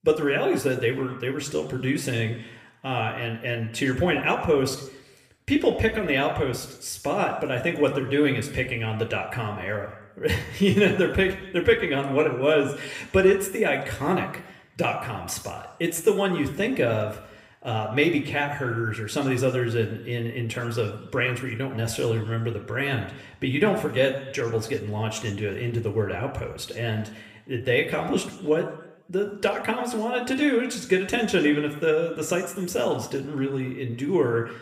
but the reality is that they were, they were still producing uh, and, and to your point outpost people pick on the outpost spot but i think what they're doing is picking on the dot-com era you know they're pick, they're picking on what it was, but it's the iconic .dot com spot. It's the one you think of, uh, maybe cat herders or some of these others in in in terms of brands where you don't necessarily remember the brand, but you don't forget. Gerbils getting launched into into the word outpost, and they accomplished what the .dot coms wanted to do, which is get attention, even if the the sites themselves didn't really endure.